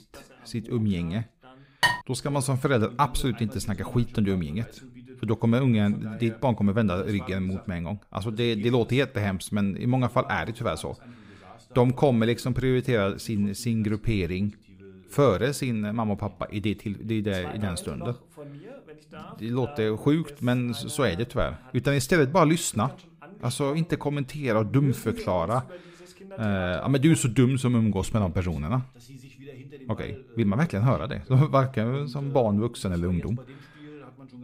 sitt umgänge. Då ska man som förälder absolut inte snacka skit under umgänget. För då kommer unga, ditt barn kommer vända ryggen mot med en gång. Alltså det, det låter jättehemskt men i många fall är det tyvärr så. De kommer liksom prioritera sin, sin gruppering före sin mamma och pappa i, det till, i den stunden. Det låter sjukt men så är det tyvärr. Utan istället bara lyssna. Alltså inte kommentera och dumförklara. Eh, ja, men du är så dum som du umgås med de personerna. Okej, okay. vill man verkligen höra det? Så, varken som barnvuxen eller ungdom.